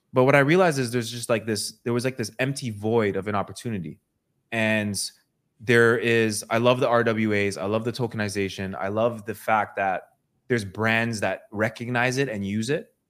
But what I realized is there's just like this, there was like this empty void of an opportunity. And there is, I love the RWAs. I love the tokenization. I love the fact that there's brands that recognize it and use it